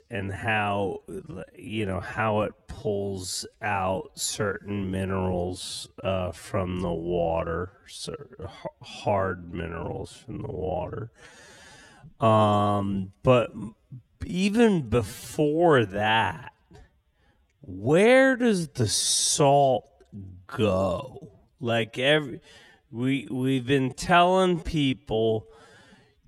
and how you know how it pulls out certain minerals uh, from the water, hard minerals from the water. Um, but even before that, where does the salt go? Like every we, we've been telling people